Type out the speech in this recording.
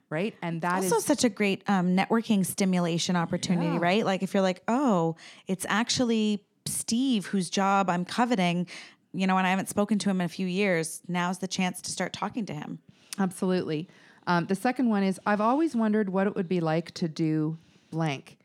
right? And that also is- Also such a great um, networking stimulation opportunity, yeah. right? Like if you're like, oh, it's actually Steve whose job I'm coveting, you know, and I haven't spoken to him in a few years, now's the chance to start talking to him. Absolutely. Um, the second one is, I've always wondered what it would be like to do blank.